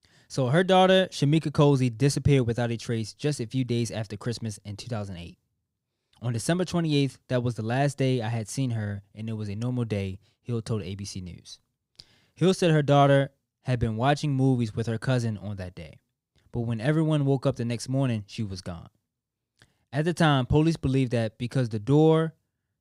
So her daughter Shamika Cozy disappeared without a trace just a few days after Christmas in 2008. On December 28th, that was the last day I had seen her, and it was a normal day, Hill told ABC News. Hill said her daughter had been watching movies with her cousin on that day. But when everyone woke up the next morning, she was gone. At the time, police believed that because the door